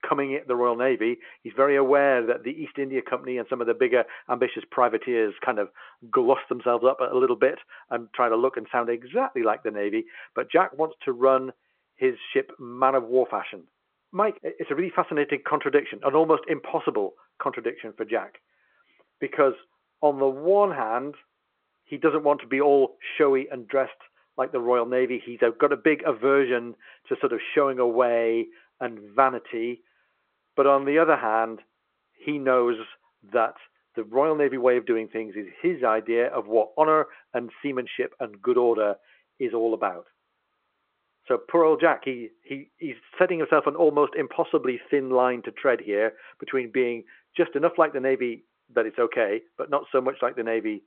coming at the Royal Navy. He's very aware that the East India Company and some of the bigger ambitious privateers kind of gloss themselves up a little bit and try to look and sound exactly like the Navy. But Jack wants to run his ship man of war fashion. Mike, it's a really fascinating contradiction, an almost impossible contradiction for Jack. Because, on the one hand, he doesn't want to be all showy and dressed like the Royal Navy. He's got a big aversion to sort of showing away and vanity. But on the other hand, he knows that the Royal Navy way of doing things is his idea of what honour and seamanship and good order is all about so poor old jack he, he, he's setting himself an almost impossibly thin line to tread here between being just enough like the navy that it's okay but not so much like the navy